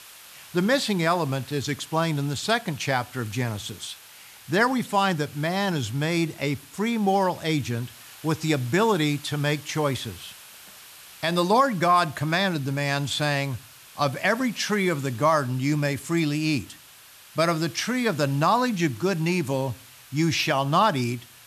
The missing element is explained in the second chapter of Genesis. There we find that man is made a free moral agent with the ability to make choices. And the Lord God commanded the man, saying, Of every tree of the garden you may freely eat, but of the tree of the knowledge of good and evil you shall not eat,